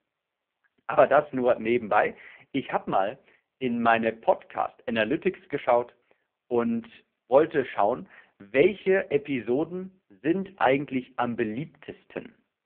Aber das nur nebenbei. Ich habe mal in meine Podcast Analytics geschaut und wollte schauen, welche Episoden sind eigentlich am beliebtesten.